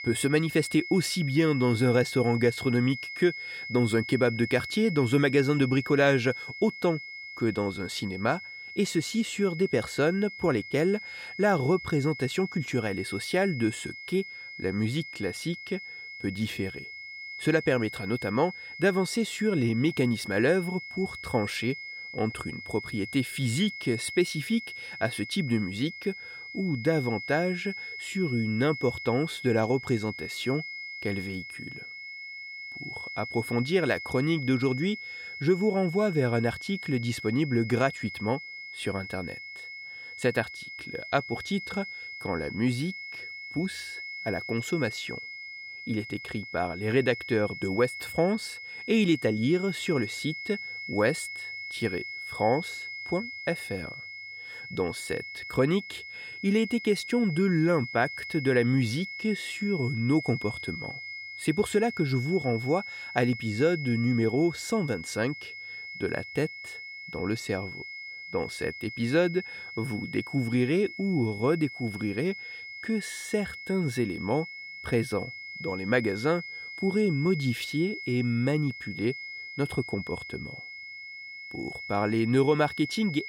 peut se manifester aussi bien dans un restaurant gastronomique que dans un kebab de quartier, dans un magasin de bricolage, autant que dans un cinéma, et ceci sur des personnes pour lesquelles la représentation culturelle et sociale de ce qu'est la musique classique peut différer. Cela permettra notamment d'avancer sur les mécanismes à l'œuvre pour trancher entre une propriété physique spécifique à ce type de musique ou davantage sur une importance de la représentation qu'elle véhicule. Pour approfondir la chronique d'aujourd'hui, je vous renvoie vers un article disponible gratuitement sur Internet. Cet article a pour titre ⁇ Quand la musique pousse à la consommation ⁇ il est écrit par les rédacteurs de West France et il est à lire sur le site west-france.fr. Dans cette chronique, il a été question de l'impact de la musique sur nos comportements. C'est pour cela que je vous renvoie à l'épisode numéro 125 de la tête dans le cerveau. Dans cet épisode, vous découvrirez ou redécouvrirez que certains éléments présents dans les magasins, pourrait modifier et manipuler notre comportement. Pour parler neuromarketing